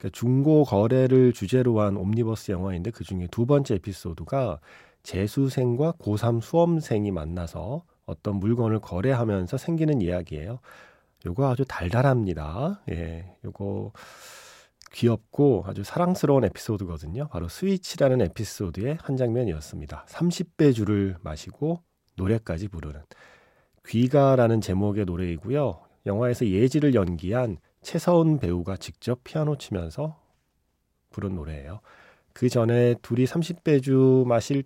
중고 거래를 주제로 한 옴니버스 영화인데 그중에 두 번째 에피소드가 재수생과 (고3) 수험생이 만나서 어떤 물건을 거래하면서 생기는 이야기예요. 이거 아주 달달합니다. 예. 이거 귀엽고 아주 사랑스러운 에피소드거든요. 바로 스위치라는 에피소드의 한 장면이었습니다. 30배 줄을 마시고 노래까지 부르는 귀가라는 제목의 노래이고요. 영화에서 예지를 연기한 최서운 배우가 직접 피아노 치면서 부른 노래예요. 그 전에 둘이 3 0배주 마실